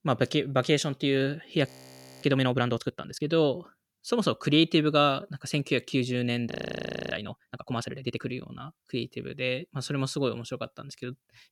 まあバケ、バケーションっていう日焼け止めのブランドを作ったんですけど、そもそもクリエイティブがなんか1990年代のなんかコマーシャルで出てくるようなクリエイティブで、それもすごい面白かったんですけど、